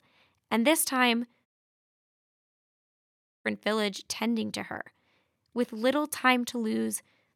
and this time different village tending to her. With little time to lose,